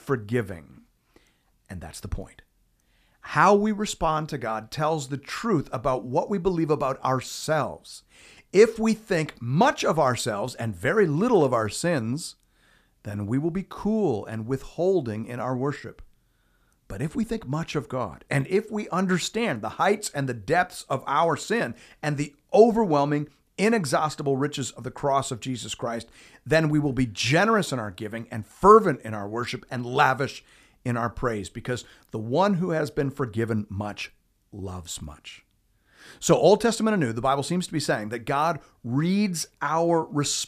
forgiving. And that's the point. How we respond to God tells the truth about what we believe about ourselves. If we think much of ourselves and very little of our sins, then we will be cool and withholding in our worship. But if we think much of God and if we understand the heights and the depths of our sin and the overwhelming inexhaustible riches of the cross of Jesus Christ then we will be generous in our giving and fervent in our worship and lavish in our praise because the one who has been forgiven much loves much. So Old Testament and New the Bible seems to be saying that God reads our